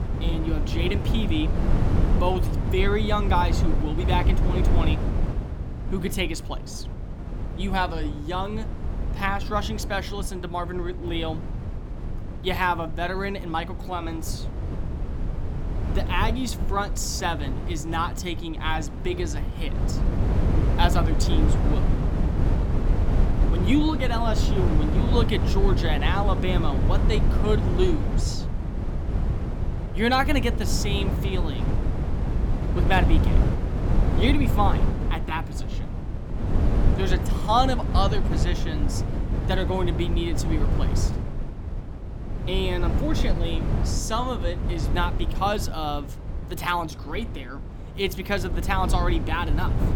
and you have Jaden Peavy, both very young guys who will be back in 2020, who could take his place. You have a young pass rushing specialist in DeMarvin Leal. You have a veteran in Michael Clemens. The Aggies front seven is not taking as big as a hit as other teams will when you look at lsu and when you look at georgia and alabama and what they could lose you're not going to get the same feeling with matabike you're going to be fine at that position there's a ton of other positions that are going to be needed to be replaced and unfortunately some of it is not because of the talents great there it's because of the talents already bad enough